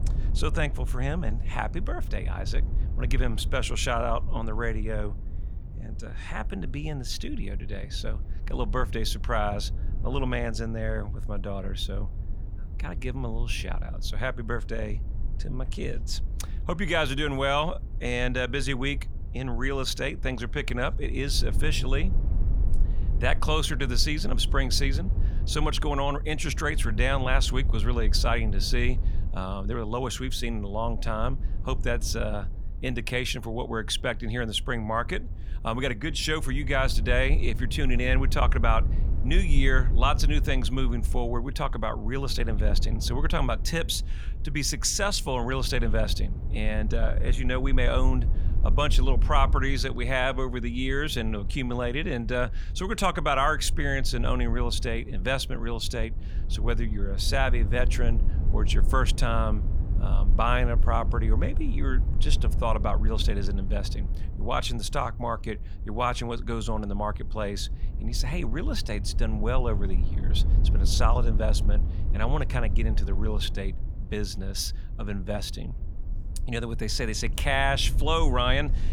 so thankful for him and happy birthday, Isaac. I want to give him a special shout out on the radio, and uh, happened to be in the studio today, so got a little birthday surprise. My little man's in there with my daughter. So I got to give him a little shout out. So happy birthday to my kids. Hope you guys are doing well and a busy week in real estate. Things are picking up. It is officially that closer to the season of spring season. So much going on. Interest rates were down last week, it was really exciting to see. Um, they were the lowest we've seen in a long time. Hope that's an indication for what we're expecting here in the spring market. Um, we got a good show for you guys today. If you're tuning in, we're talking about. New year, lots of new things moving forward. We talk about real estate investing. So, we're going to talk about tips to be successful in real estate investing. And uh, as you know, we may own a bunch of little properties that we have over the years and accumulated. And uh, so, we're going to talk about our experience in owning real estate, investment real estate. So, whether you're a savvy veteran or it's your first time. Um, buying a property or maybe you're just have thought about real estate as an investing you're watching the stock market you're watching what goes on in the marketplace and you say hey real estate's done well over the years it's been a solid investment and i want to kind of get into the real estate business of investing you know that what they say they say cash flow ryan